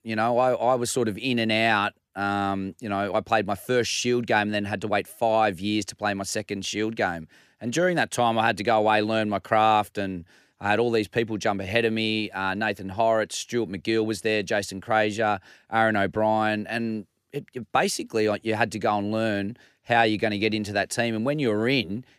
You know, I, I was sort of in and out. Um, you know, I played my first shield game, and then had to wait five years to play my second shield game. And during that time, I had to go away, learn my craft, and I had all these people jump ahead of me. Uh, Nathan Horitz, Stuart McGill was there, Jason Crazier, Aaron O'Brien. And it, it basically you had to go and learn how you're going to get into that team. And when you're in,